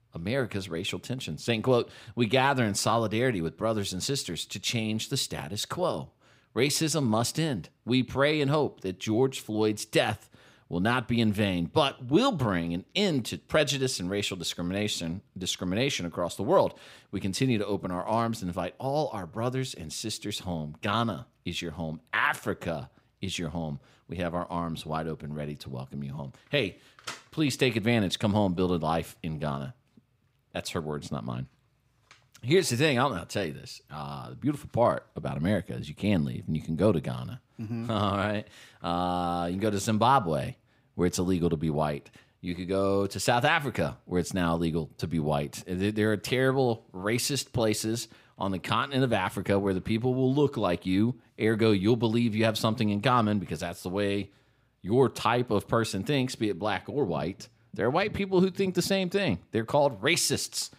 america's racial tension saying quote we gather in solidarity with brothers and sisters to change the status quo racism must end we pray and hope that george floyd's death will not be in vain but will bring an end to prejudice and racial discrimination discrimination across the world we continue to open our arms and invite all our brothers and sisters home ghana is your home africa is your home we have our arms wide open ready to welcome you home hey please take advantage come home build a life in ghana that's her words, not mine. Here's the thing I'll tell you this. Uh, the beautiful part about America is you can leave and you can go to Ghana. Mm-hmm. All right. Uh, you can go to Zimbabwe, where it's illegal to be white. You could go to South Africa, where it's now illegal to be white. There are terrible racist places on the continent of Africa where the people will look like you, ergo, you'll believe you have something in common because that's the way your type of person thinks, be it black or white. There are white people who think the same thing. They're called racists.